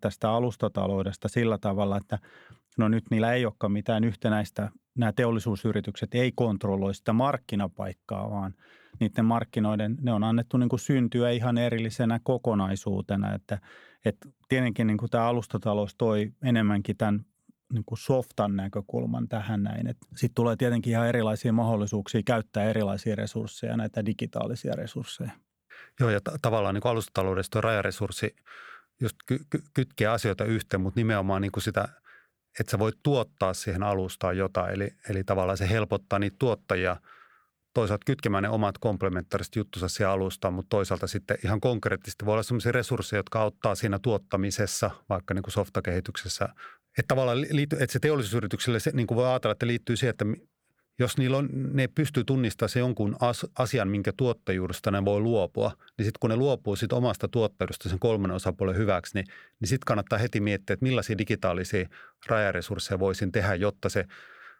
tästä alustataloudesta sillä tavalla, että no nyt niillä ei olekaan mitään yhtenäistä nämä teollisuusyritykset ei kontrolloi sitä markkinapaikkaa, vaan niiden markkinoiden, ne on annettu niin kuin syntyä ihan erillisenä kokonaisuutena, että et tietenkin niin kuin tämä alustatalous toi enemmänkin tämän niin kuin softan näkökulman tähän näin, että sitten tulee tietenkin ihan erilaisia mahdollisuuksia käyttää erilaisia resursseja, näitä digitaalisia resursseja. Joo, ja t- tavallaan niin alustataloudessa on rajaresurssi, jos k- k- kytkee asioita yhteen, mutta nimenomaan niin kuin sitä että sä voit tuottaa siihen alustaan jotain, eli, eli tavallaan se helpottaa niitä tuottajia toisaalta kytkemään ne omat komplementaariset juttusat siihen alustaan, mutta toisaalta sitten ihan konkreettisesti voi olla sellaisia resursseja, jotka auttaa siinä tuottamisessa, vaikka niin kuin softakehityksessä, että tavallaan liittyy, että se teollisuusyritykselle, niin kuin voi ajatella, että liittyy siihen, että jos niillä on, ne pystyy tunnistamaan se jonkun asian, minkä tuottajuudesta ne voi luopua, niin sitten kun ne luopuu sit omasta tuottajuudesta sen kolmannen osapuolen hyväksi, niin, niin sitten kannattaa heti miettiä, että millaisia digitaalisia rajaresursseja voisin tehdä, jotta se